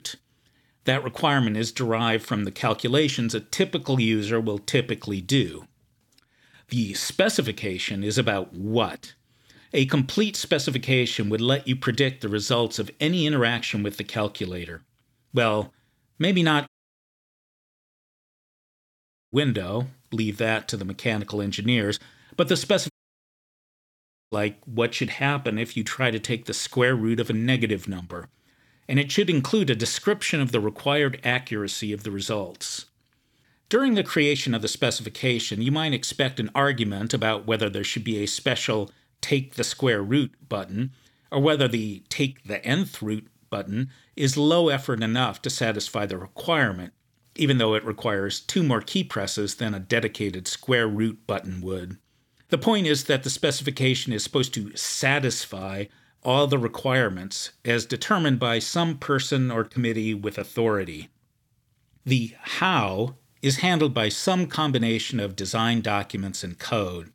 That requirement is derived from the calculations a typical user will typically do. The specification is about what? A complete specification would let you predict the results of any interaction with the calculator. Well, maybe not window, leave that to the mechanical engineers, but the specification like what should happen if you try to take the square root of a negative number, and it should include a description of the required accuracy of the results. During the creation of the specification, you might expect an argument about whether there should be a special take the square root button or whether the take the nth root. Button is low effort enough to satisfy the requirement, even though it requires two more key presses than a dedicated square root button would. The point is that the specification is supposed to satisfy all the requirements as determined by some person or committee with authority. The how is handled by some combination of design documents and code.